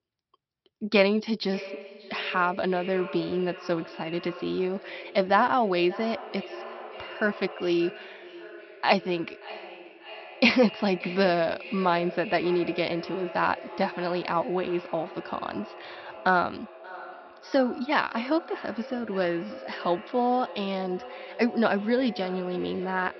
getting to just have another being that's so excited to see you, if that outweighs it, it's perfectly, I think. It's like the mindset that you need to get into is that definitely outweighs all of the cons. Um, so, yeah, I hope this episode was helpful. and I know, I really genuinely mean that